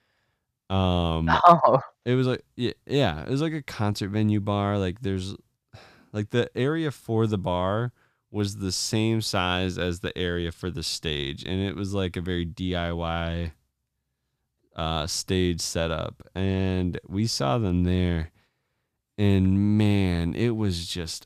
Um oh. it was like yeah, it was like a concert venue bar. Like there's like the area for the bar was the same size as the area for the stage. And it was like a very DIY uh stage setup. And we saw them there, and man, it was just